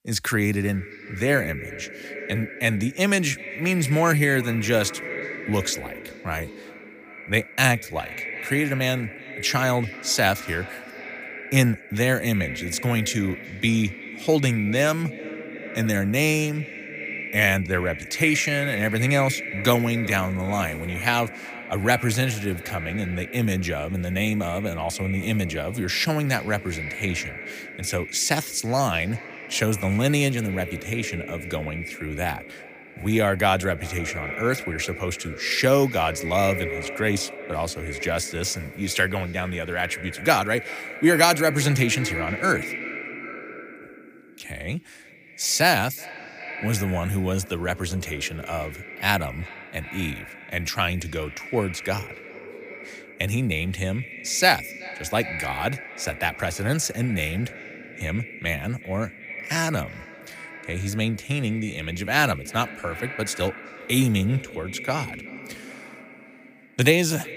is created in their image and and the image means more here than just looks like right they act like created a man a child seth here in their image it's going to be holding them in their name and their reputation and everything else going down the line. When you have a representative coming in the image of, in the name of, and also in the image of, you're showing that representation. And so Seth's line shows the lineage and the reputation of going through that. We are God's reputation on earth. We're supposed to show God's love and his grace, but also his justice. And you start going down the other attributes of God, right? We are God's representations here on earth. Okay. Seth. Was the one who was the representation of Adam and Eve and trying to go towards God. And he named him Seth, just like God set that precedence and named him man or Adam. Okay, he's maintaining the image of Adam. It's not perfect, but still aiming towards God. The days